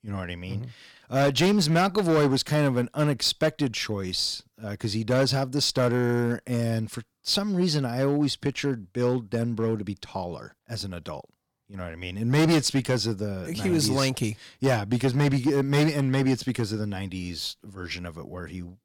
You know what I mean. Mm-hmm. Uh, James McAvoy was kind of an unexpected choice because uh, he does have the stutter, and for some reason, I always pictured Bill Denbro to be taller as an adult. You know what I mean? And maybe it's because of the I think 90s. he was lanky. Yeah, because maybe, maybe, and maybe it's because of the '90s version of it where he,